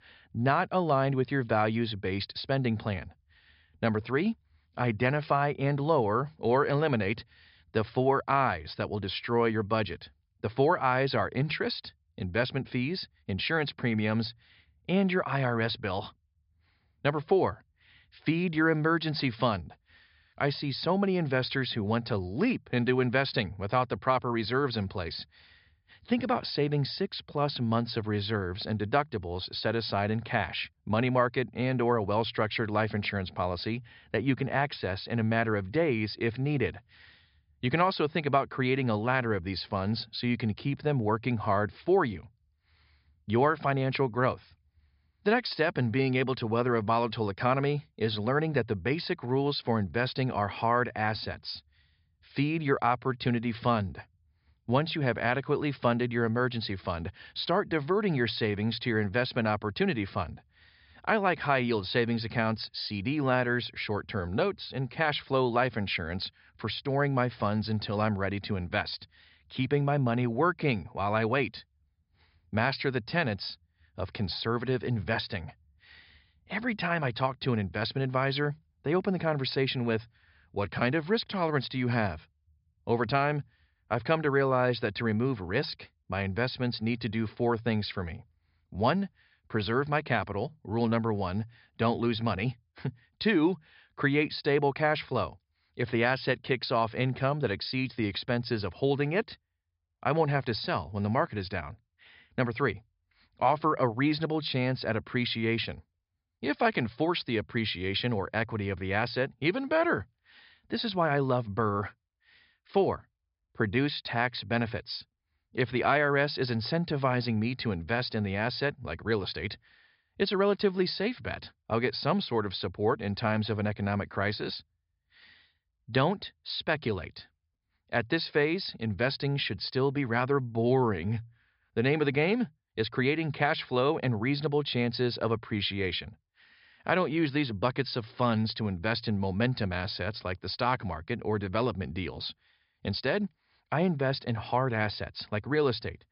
not aligned with your values-based spending plan number three identify and lower or eliminate the four i's that will destroy your budget the four i's are interest investment fees insurance premiums and your irs bill number four feed your emergency fund I see so many investors who want to leap into investing without the proper reserves in place. Think about saving 6 plus months of reserves and deductibles set aside in cash, money market and or a well-structured life insurance policy that you can access in a matter of days if needed. You can also think about creating a ladder of these funds so you can keep them working hard for you. Your financial growth the next step in being able to weather a volatile economy is learning that the basic rules for investing are hard assets. Feed your opportunity fund. Once you have adequately funded your emergency fund, start diverting your savings to your investment opportunity fund. I like high yield savings accounts, CD ladders, short term notes, and cash flow life insurance for storing my funds until I'm ready to invest, keeping my money working while I wait. Master the tenants. Of conservative investing. Every time I talk to an investment advisor, they open the conversation with, What kind of risk tolerance do you have? Over time, I've come to realize that to remove risk, my investments need to do four things for me one, preserve my capital, rule number one, don't lose money. Two, create stable cash flow. If the asset kicks off income that exceeds the expenses of holding it, I won't have to sell when the market is down. Number three, Offer a reasonable chance at appreciation. If I can force the appreciation or equity of the asset, even better. This is why I love burr. 4. Produce tax benefits. If the IRS is incentivizing me to invest in the asset, like real estate, it's a relatively safe bet. I'll get some sort of support in times of an economic crisis. Don't speculate. At this phase, investing should still be rather boring. The name of the game? Is creating cash flow and reasonable chances of appreciation. I don't use these buckets of funds to invest in momentum assets like the stock market or development deals. Instead, I invest in hard assets like real estate